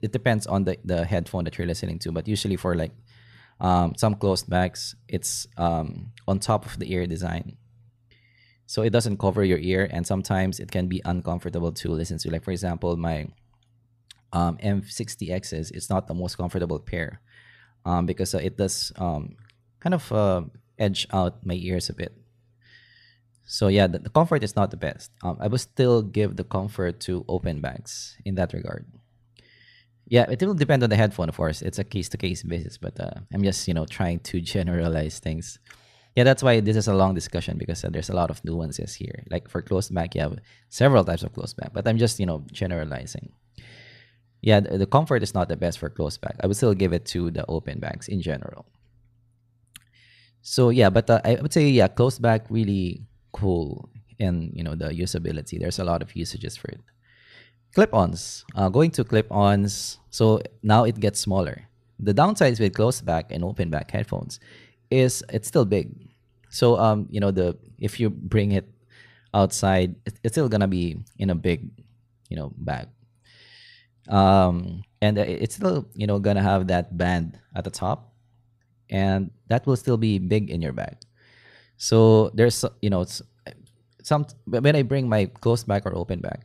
it depends on the the headphone that you're listening to, but usually for like um some closed backs it's um on top of the ear design so it doesn't cover your ear and sometimes it can be uncomfortable to listen to like for example my um, m60xs it's not the most comfortable pair um, because uh, it does um, kind of uh, edge out my ears a bit so yeah the, the comfort is not the best um, i would still give the comfort to open backs in that regard yeah it will depend on the headphone of course it's a case-to-case basis but uh, i'm just you know trying to generalize things yeah, that's why this is a long discussion because there's a lot of nuances here. Like for closed back, you have several types of closed back, but I'm just you know generalizing. Yeah, the, the comfort is not the best for closed back. I would still give it to the open backs in general. So yeah, but uh, I would say yeah, closed back really cool in you know the usability. There's a lot of usages for it. Clip-ons. Uh, going to clip-ons. So now it gets smaller. The downsides with closed back and open back headphones is it's still big so um you know the if you bring it outside it's, it's still gonna be in a big you know bag um and it's still you know gonna have that band at the top and that will still be big in your bag so there's you know it's some when i bring my closed bag or open bag